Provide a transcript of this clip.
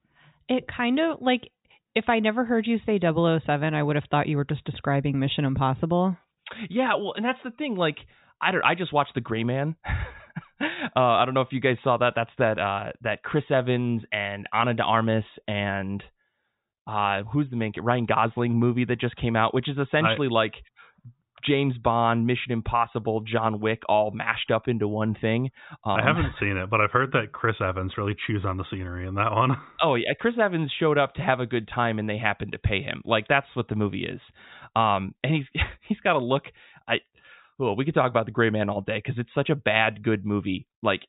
it kind of like if i never heard you say 007 i would have thought you were just describing mission impossible yeah, well, and that's the thing. Like, I don't. I just watched The Gray Man. uh, I don't know if you guys saw that. That's that uh, that Chris Evans and Anna de Armas and uh, who's the main guy? Ryan Gosling movie that just came out, which is essentially right. like. James Bond, Mission Impossible, John Wick all mashed up into one thing. Um, I haven't seen it, but I've heard that Chris Evans really chews on the scenery in that one. Oh, yeah. Chris Evans showed up to have a good time and they happened to pay him. Like, that's what the movie is. Um, and he's he's got a look. I, well, we could talk about The Gray Man all day because it's such a bad, good movie. Like,